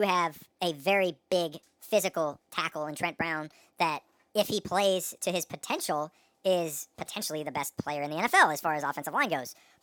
have a very big physical tackle in trent brown that if he plays to his potential is potentially the best player in the nfl as far as offensive line goes